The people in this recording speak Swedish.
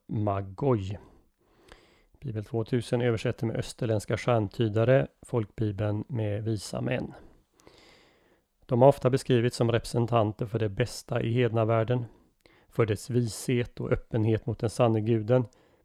magoj. Bibel 2000 översätter med österländska stjärntydare folkbibeln med visa män. De har ofta beskrivits som representanter för det bästa i hedna världen, för dess vishet och öppenhet mot den sanne guden.